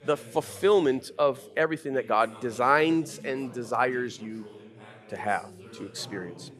the fulfillment of everything that God designs and desires you to have, to experience.